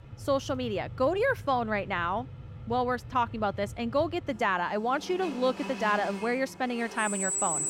social media. Go to your phone right now. While we're talking about this and go get the data. I want you to look at the data of where you're spending your time on your phone.